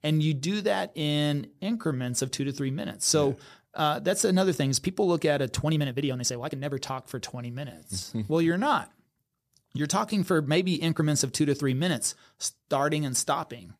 And you do that in increments of two to three minutes. So uh, that's another thing is people look at a 20 minute video and they say, well, I can never talk for 20 minutes. Well, you're not. You're talking for maybe increments of two to three minutes, starting and stopping.